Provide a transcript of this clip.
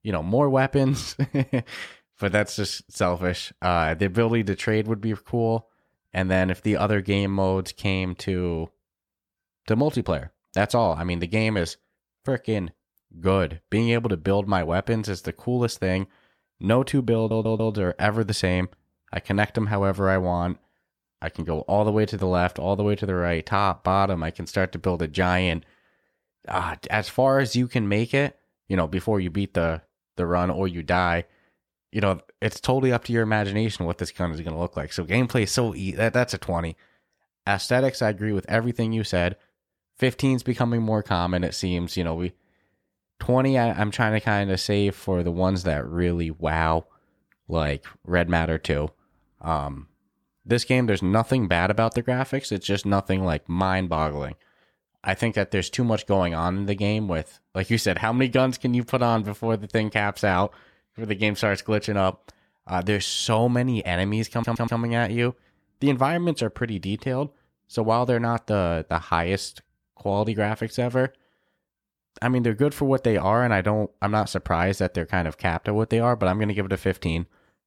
you know, more weapons. but that's just selfish. Uh, the ability to trade would be cool and then if the other game modes came to the multiplayer that's all i mean the game is freaking good being able to build my weapons is the coolest thing no two builds are ever the same i connect them however i want i can go all the way to the left all the way to the right top bottom i can start to build a giant uh, as far as you can make it you know before you beat the, the run or you die you know, it's totally up to your imagination what this gun is going to look like. So, gameplay is so easy. that That's a 20. Aesthetics, I agree with everything you said. 15 becoming more common, it seems. You know, we 20, I, I'm trying to kind of save for the ones that really wow, like Red Matter 2. Um, this game, there's nothing bad about the graphics. It's just nothing like mind boggling. I think that there's too much going on in the game with, like you said, how many guns can you put on before the thing caps out? Where the game starts glitching up. Uh, there's so many enemies coming at you. The environments are pretty detailed. So while they're not the the highest quality graphics ever, I mean they're good for what they are. And I don't, I'm not surprised that they're kind of capped at what they are. But I'm gonna give it a 15